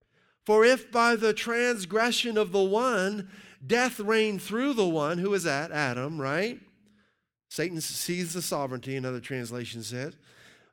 For if by the transgression of the one, death reigned through the one, who is that? Adam, right? Satan sees the sovereignty, another translation says.